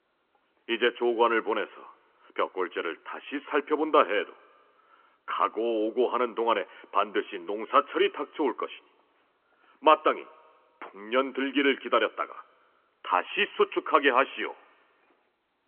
이제 조관을 보내서 벽골제를 다시 살펴본다 해도 가고 오고 하는 동안에 반드시 농사철이 닥쳐올 것이니 마땅히 풍년 들기를 기다렸다가 다시 수축하게 하시오.